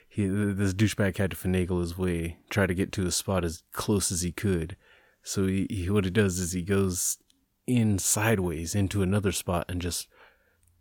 he this douchebag had to finagle his way, try to get to a spot as close as he could. So he, he what he does is he goes in sideways into another spot and just